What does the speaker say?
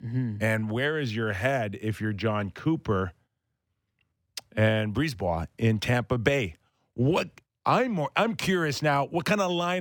And where is your head if you're John Cooper and Breezebois in Tampa Bay? What I'm more, I'm curious now, what kind of